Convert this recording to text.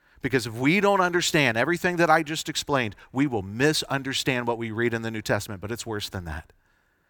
Because if we don't understand everything that I just explained, we will misunderstand what we read in the New Testament. But it's worse than that.